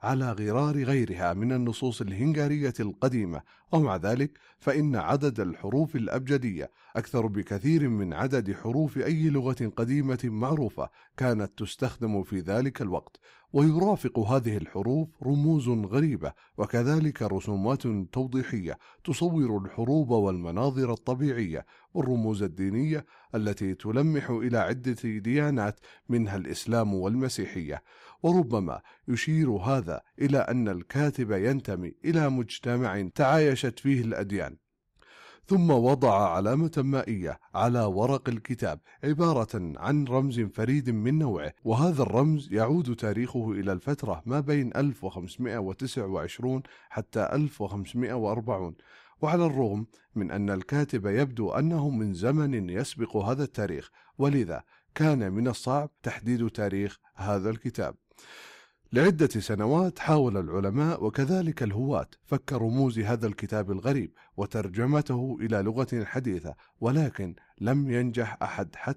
على غرار غيرها من النصوص الهنغاريه القديمه ومع ذلك فان عدد الحروف الابجديه اكثر بكثير من عدد حروف اي لغه قديمه معروفه كانت تستخدم في ذلك الوقت ويرافق هذه الحروف رموز غريبه وكذلك رسومات توضيحيه تصور الحروب والمناظر الطبيعيه والرموز الدينيه التي تلمح الى عده ديانات منها الاسلام والمسيحيه وربما يشير هذا الى ان الكاتب ينتمي الى مجتمع تعايشت فيه الاديان ثم وضع علامة مائية على ورق الكتاب عبارة عن رمز فريد من نوعه، وهذا الرمز يعود تاريخه الى الفترة ما بين 1529 حتى 1540، وعلى الرغم من أن الكاتب يبدو أنه من زمن يسبق هذا التاريخ، ولذا كان من الصعب تحديد تاريخ هذا الكتاب. لعدة سنوات حاول العلماء وكذلك الهواة فك رموز هذا الكتاب الغريب وترجمته الى لغة حديثة ولكن لم ينجح أحد